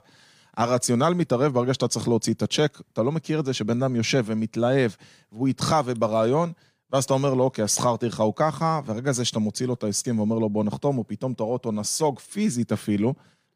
הרציונל מתערב ברגע שאתה צריך להוציא את הצ'ק. אתה לא מכיר את זה שבן אדם יושב ומתלהב, והוא איתך וברעיון, ואז אתה אומר לו, אוקיי, השכר טרחה הוא ככה, וברגע זה שאתה מוציא לו את ההסכים ואומר לו, בוא נחתום, ופתאום אתה רואה אותו נסוג, פיזית אפילו,